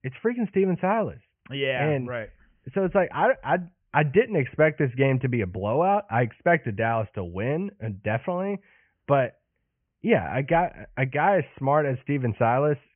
it's freaking steven silas yeah and right so it's like i i I didn't expect this game to be a blowout. I expected Dallas to win definitely. But yeah, I got a guy as smart as Steven Silas,